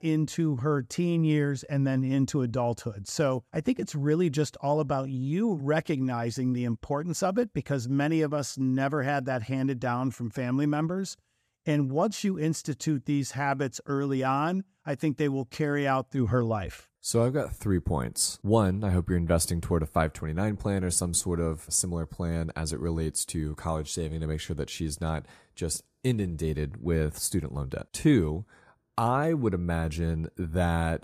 into her teen years and then into adulthood. So I think it's really just all about you recognizing the importance of it because many of us never had that handed down from family members. And once you institute these habits early on, I think they will carry out through her life. So I've got three points. One, I hope you're investing toward a 529 plan or some sort of similar plan as it relates to college saving to make sure that she's not just inundated with student loan debt. Two, I would imagine that